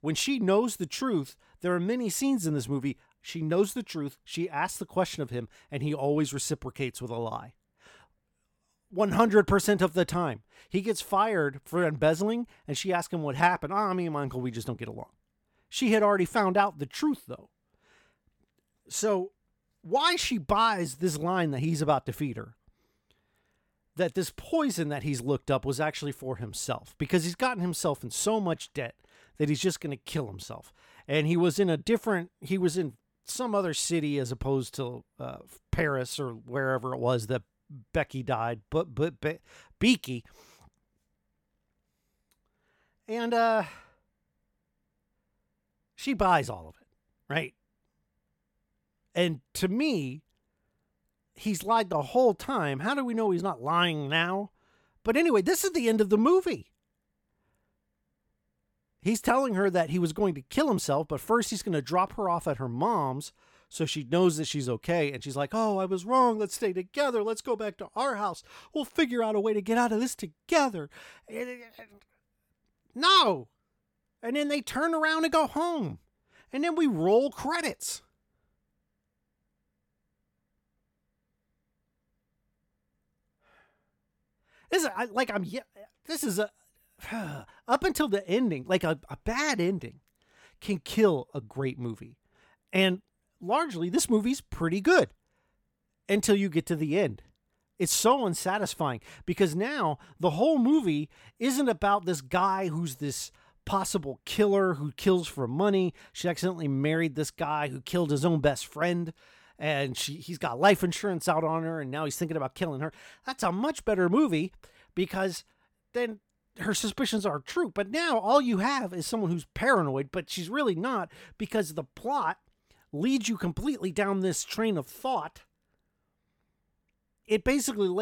when she knows the truth there are many scenes in this movie she knows the truth she asks the question of him and he always reciprocates with a lie one hundred percent of the time he gets fired for embezzling and she asks him what happened ah oh, me and my uncle we just don't get along she had already found out the truth though so why she buys this line that he's about to feed her that this poison that he's looked up was actually for himself because he's gotten himself in so much debt that he's just going to kill himself. And he was in a different, he was in some other city as opposed to uh, Paris or wherever it was that Becky died. But, but, but Becky and uh, she buys all of it. Right. And to me, He's lied the whole time. How do we know he's not lying now? But anyway, this is the end of the movie. He's telling her that he was going to kill himself, but first he's going to drop her off at her mom's so she knows that she's okay. And she's like, Oh, I was wrong. Let's stay together. Let's go back to our house. We'll figure out a way to get out of this together. No. And then they turn around and go home. And then we roll credits. This is, I, like I'm this is a. up until the ending like a, a bad ending can kill a great movie and largely this movie's pretty good until you get to the end it's so unsatisfying because now the whole movie isn't about this guy who's this possible killer who kills for money she accidentally married this guy who killed his own best friend and she he's got life insurance out on her and now he's thinking about killing her that's a much better movie because then her suspicions are true but now all you have is someone who's paranoid but she's really not because the plot leads you completely down this train of thought it basically